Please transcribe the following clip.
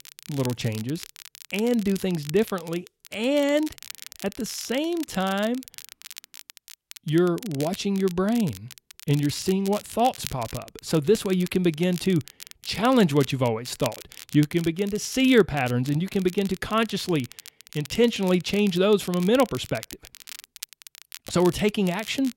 little changes and do things differently and at the same time you're watching your brain and you're seeing what thoughts pop up so this way you can begin to challenge what you've always thought you can begin to see your patterns and you can begin to consciously Intentionally change those from a mental perspective. So we're taking action